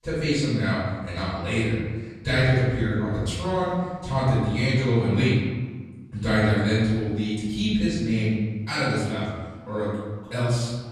to face him now and not later. Dijak appeared on the Tron, taunted D'Angelo and Lee. Dijak then told Lee to keep his name out of his mouth, or else